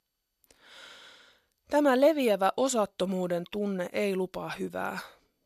Tämä leviävä osattomuuden tunne ei lupaa hyvää,